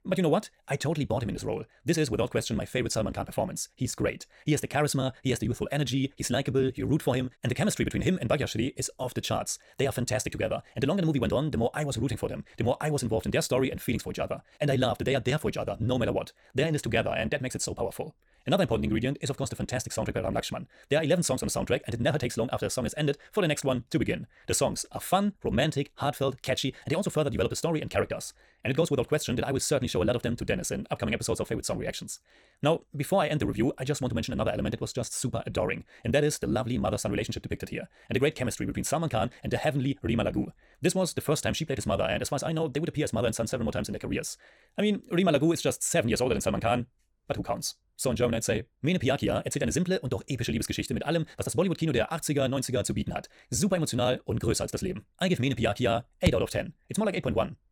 But you know what? I totally bought him in this role. This is, without question, my favorite Salman Khan performance. He's great. He has the charisma, he has the youthful energy, he's likable, you root for him, and the chemistry between him and Bagyashri is off the charts. They are fantastic together, and the longer the movie went on, the more I was rooting for them, the more I was involved in their story and feelings for each other. And I love that they are there for each other no matter what. They are in this together, and that makes it so powerful. Another important ingredient is, of course, the fantastic soundtrack by Ram Lakshman. There are 11 songs on the soundtrack, and it never takes long after a song has ended for the next one to begin the songs are fun romantic heartfelt catchy and they also further develop the story and characters and it goes without question that i will certainly show a lot of them to dennis in upcoming episodes of favorite song reactions now before i end the review i just want to mention another element that was just super adoring and that is the lovely mother-son relationship depicted here and the great chemistry between salman khan and the heavenly rima lagoo this was the first time she played his mother and as far as i know they would appear as mother and son several more times in their careers i mean rima lagu is just 7 years older than salman khan but who counts so in german i'd say mene piakia erzählt eine simple und doch epische liebesgeschichte mit allem was das bollywood kino der 80er 90er zu bieten hat super emotional und größer als das leben i give mene piakia 8 out of 10 it's more like 8.1